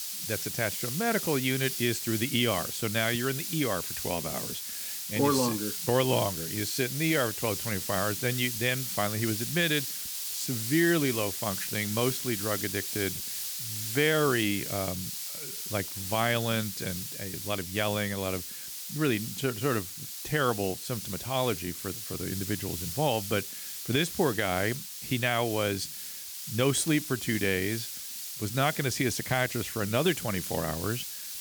that's attached to a medical unit is through the ER. So now you're in the ER for 12 hours, and or longer, sit, or longer. You sit in the ER for 12, 24 hours. Then you, then finally, he was admitted, severely low functioning, mostly drug addicted, very um, like violent and a lot of yelling, a lot of really sort of terrible symptomatology for the for the individuals involved. But for this poor guy, he now was no sleep for two days. Was not going to see a psychiatrist for another 24 hours,